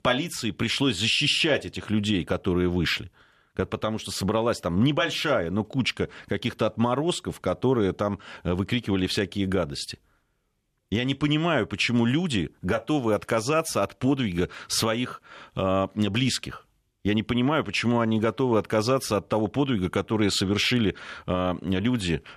полиции пришлось защищать этих людей, которые вышли, потому что собралась там небольшая, но кучка каких-то отморозков, которые там выкрикивали всякие гадости. Я не понимаю, почему люди готовы отказаться от подвига своих близких. Я не понимаю, почему они готовы отказаться от того подвига, который совершили э, люди э,